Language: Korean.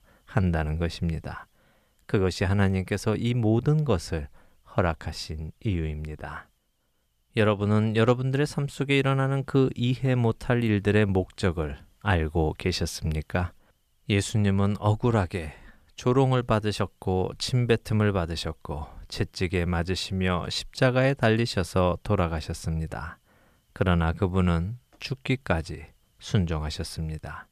한다는 것입니다. 그것이 하나님께서 이 모든 것을 허락하신 이유입니다. 여러분은 여러분들의 삶 속에 일어나는 그 이해 못할 일들의 목적을 알고 계셨습니까? 예수님은 억울하게 조롱을 받으셨고, 침 뱉음을 받으셨고, 채찍에 맞으시며 십자가에 달리셔서 돌아가셨습니다. 그러나 그분은 죽기까지 순종하셨습니다.